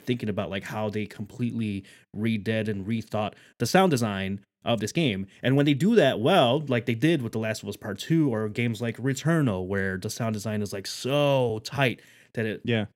thinking about like how they completely redid and rethought the sound design of this game and when they do that well like they did with the Last of Us Part Two or games like Returnal where the sound design is like so tight that it yeah